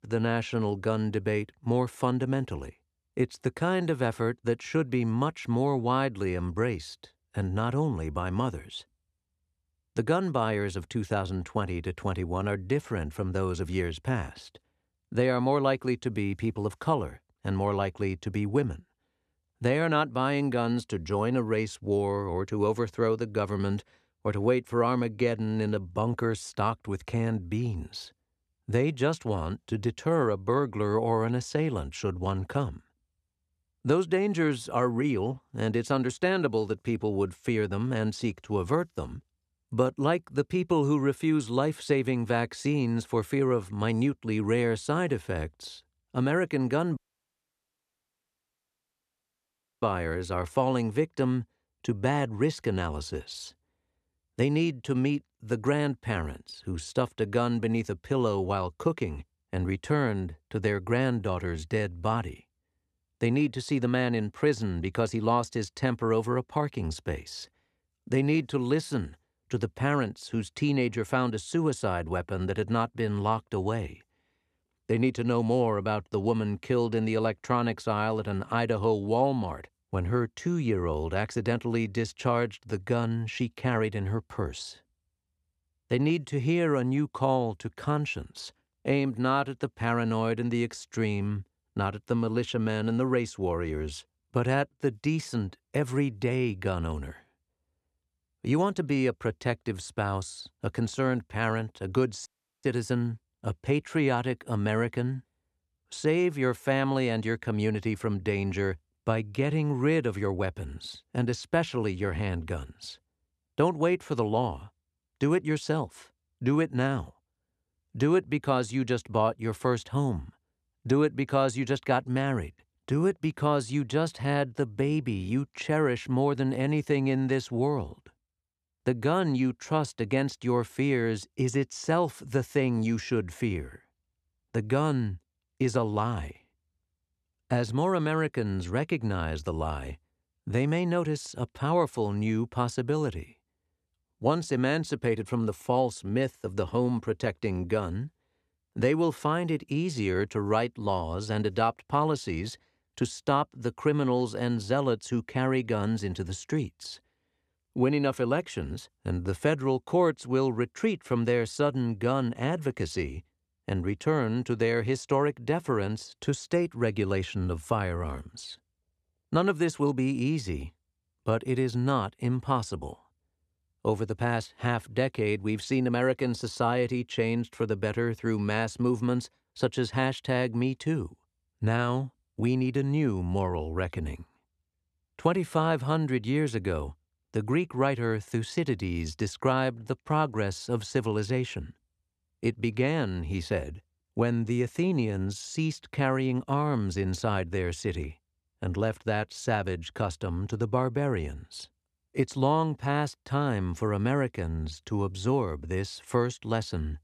the national gun debate more fundamentally. It's the kind of effort that should be much more widely embraced and not only by mothers. The gun buyers of 2020 to 21 are different from those of years past. They are more likely to be people of color and more likely to be women. They are not buying guns to join a race war or to overthrow the government. Or to wait for Armageddon in a bunker stocked with canned beans. They just want to deter a burglar or an assailant should one come. Those dangers are real, and it's understandable that people would fear them and seek to avert them. But like the people who refuse life saving vaccines for fear of minutely rare side effects, American gun buyers are falling victim to bad risk analysis. They need to meet the grandparents who stuffed a gun beneath a pillow while cooking and returned to their granddaughter's dead body. They need to see the man in prison because he lost his temper over a parking space. They need to listen to the parents whose teenager found a suicide weapon that had not been locked away. They need to know more about the woman killed in the electronics aisle at an Idaho Walmart. When her two year old accidentally discharged the gun she carried in her purse. They need to hear a new call to conscience, aimed not at the paranoid and the extreme, not at the militiamen and the race warriors, but at the decent, everyday gun owner. You want to be a protective spouse, a concerned parent, a good citizen, a patriotic American? Save your family and your community from danger. By getting rid of your weapons, and especially your handguns. Don't wait for the law. Do it yourself. Do it now. Do it because you just bought your first home. Do it because you just got married. Do it because you just had the baby you cherish more than anything in this world. The gun you trust against your fears is itself the thing you should fear. The gun is a lie. As more Americans recognize the lie, they may notice a powerful new possibility. Once emancipated from the false myth of the home protecting gun, they will find it easier to write laws and adopt policies to stop the criminals and zealots who carry guns into the streets. When enough elections and the federal courts will retreat from their sudden gun advocacy, and return to their historic deference to state regulation of firearms. None of this will be easy, but it is not impossible. Over the past half decade, we've seen American society changed for the better through mass movements such as hashtag MeToo. Now, we need a new moral reckoning. 2,500 years ago, the Greek writer Thucydides described the progress of civilization. It began, he said, when the Athenians ceased carrying arms inside their city and left that savage custom to the barbarians. It's long past time for Americans to absorb this first lesson